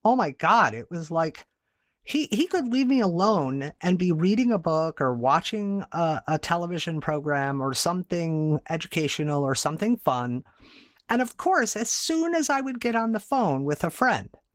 oh my God, it was like, he, he could leave me alone and be reading a book or watching a, a television program or something educational or something fun. And of course, as soon as I would get on the phone with a friend,